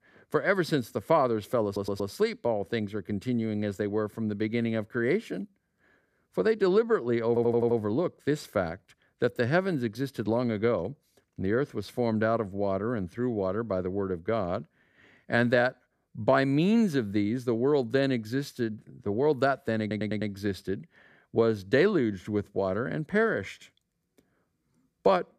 For ever since the fathers fell asleep, all things are continuing as they were from the beginning of creation. For they deliberately overlook this fact that the heavens existed long ago the earth was formed out of water and through water by the word of god and that by means of these the world then existed the world that then existed was deluged with water and perished but